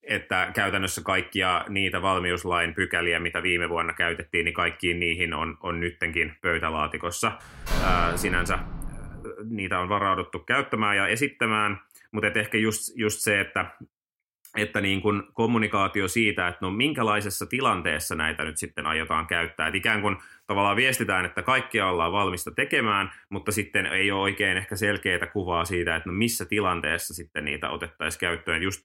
että käytännössä kaikkia niitä valmiuslain pykäliä, mitä viime vuonna käytettiin, niin kaikkiin niihin on, on nyttenkin pöytälaatikossa. Sinänsä niitä on varauduttu käyttämään ja esittämään, mutta ehkä just, just se, että että niin kuin kommunikaatio siitä, että no minkälaisessa tilanteessa näitä nyt sitten aiotaan käyttää. Et ikään kuin tavallaan viestitään, että kaikki ollaan valmista tekemään, mutta sitten ei ole oikein ehkä selkeää kuvaa siitä, että no missä tilanteessa sitten niitä otettaisiin käyttöön. Just